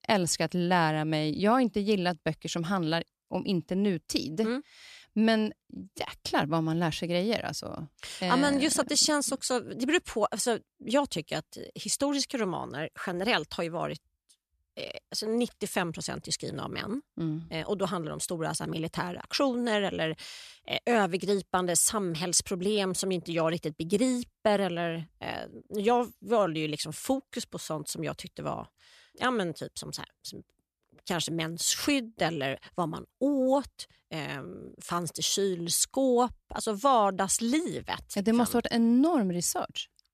älskar att lära mig. Jag har inte gillat böcker som handlar om, inte nutid. Mm. Men jäklar vad man lär sig grejer. Alltså. Ja, men just att det känns också... Det beror på, alltså, jag tycker att historiska romaner generellt har ju varit... Alltså, 95 är skrivna av män. Mm. Och Då handlar det om stora militära aktioner eller eh, övergripande samhällsproblem som inte jag riktigt begriper. Eller, eh, jag valde ju liksom fokus på sånt som jag tyckte var... Ja, men typ som, så här, som Kanske mänskydd, eller vad man åt? Eh, fanns det kylskåp? Alltså vardagslivet. Ja, det måste ha varit enorm research.